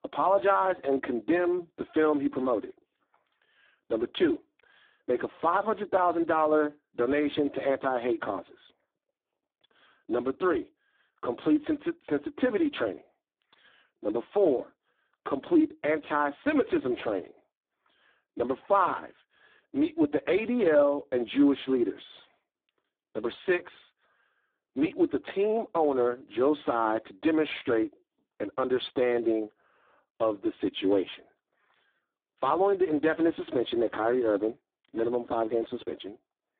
apologize and condemn the film he promoted. Number two, make a $500,000 donation to anti hate causes. Number three, Complete sensitivity training. Number four, complete anti Semitism training. Number five, meet with the ADL and Jewish leaders. Number six, meet with the team owner, Joe Sy, to demonstrate an understanding of the situation. Following the indefinite suspension that Kyrie Irving, minimum five game suspension,